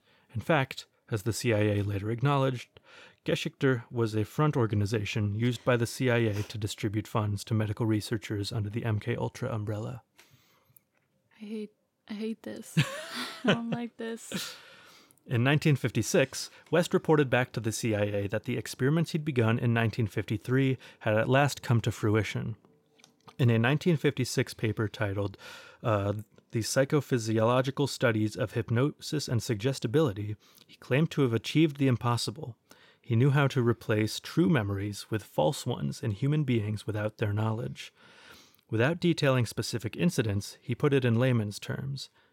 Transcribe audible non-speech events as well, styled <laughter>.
In fact, as the CIA later acknowledged, Geschichter was a front organization used by the CIA to distribute funds to medical researchers under the MK MKUltra umbrella. I hate I hate this. <laughs> I don't like this. In 1956, West reported back to the CIA that the experiments he'd begun in 1953 had at last come to fruition. In a 1956 paper titled uh, "The Psychophysiological Studies of Hypnosis and Suggestibility," he claimed to have achieved the impossible. He knew how to replace true memories with false ones in human beings without their knowledge. Without detailing specific incidents, he put it in layman's terms.